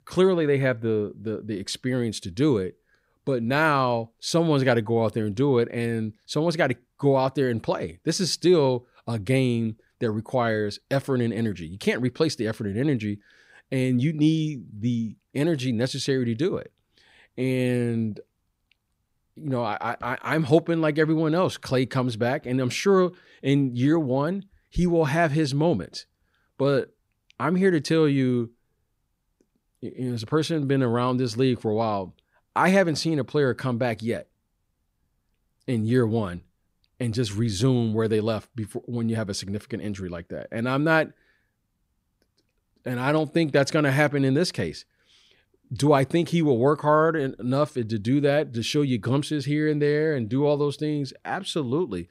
Clearly they have the the, the experience to do it. But now someone's gotta go out there and do it, and someone's gotta go out there and play. This is still a game. That requires effort and energy you can't replace the effort and energy and you need the energy necessary to do it and you know i, I i'm hoping like everyone else clay comes back and i'm sure in year one he will have his moments but i'm here to tell you, you know, as a person who's been around this league for a while i haven't seen a player come back yet in year one and just resume where they left before when you have a significant injury like that. And I'm not, and I don't think that's going to happen in this case. Do I think he will work hard and enough to do that to show you glimpses here and there and do all those things? Absolutely.